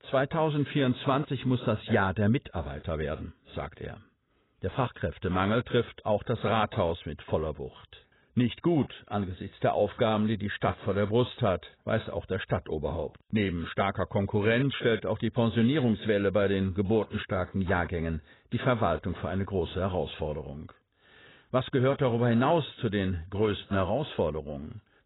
2024 muss das Jahr der Mitarbeiter werden, sagt er. Der Fachkräftemangel trifft auch das Rathaus mit voller Wucht. Nicht gut angesichts der Aufgaben, die die Stadt vor der Brust hat, weiß auch der Stadtoberhaupt. Neben starker Konkurrenz stellt auch die Pensionierungswelle bei den geburtenstarken Jahrgängen die Verwaltung für eine große Herausforderung. Was gehört darüber hinaus zu den größten Herausforderungen?